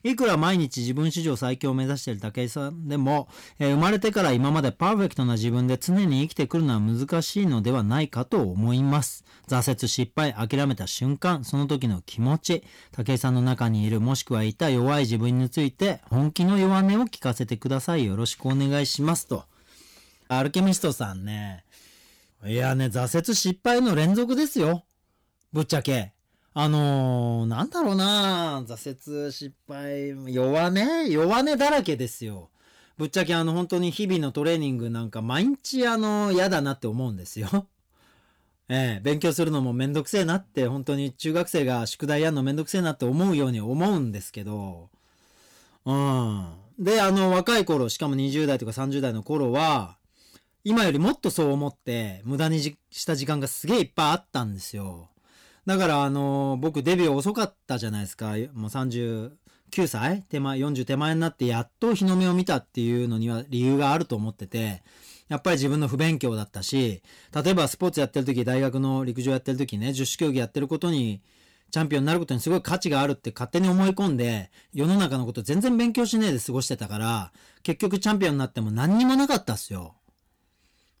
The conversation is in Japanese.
いくら毎日自分史上最強を目指している武井さんでも生まれてから今までパーフェクトな自分で常に生きてくるのは難しいのではないかと思います挫折失敗諦めた瞬間その時の気持ち武井さんの中にいるもしくはいた弱い自分について本気の弱音を聞かせてくださいよろしくお願いしますとアルケミストさんねいやね挫折失敗の連続ですよぶっちゃけあの何、ー、だろうな挫折失敗弱音弱音だらけですよ。ぶっちゃけあの本当に日々のトレーニングなんか毎日あの嫌だなって思うんですよ。勉強するのもめんどくせえなって本当に中学生が宿題やるのめんどくせえなって思うように思うんですけどうんであの若い頃しかも20代とか30代の頃は今よりもっとそう思って無駄にじした時間がすげえいっぱいあったんですよ。だからあの僕デビュー遅かったじゃないですかもう39歳手前40手前になってやっと日の目を見たっていうのには理由があると思っててやっぱり自分の不勉強だったし例えばスポーツやってる時大学の陸上やってる時ね十種競技やってることにチャンピオンになることにすごい価値があるって勝手に思い込んで世の中のこと全然勉強しねえで過ごしてたから結局チャンピオンになっても何にもなかったっすよ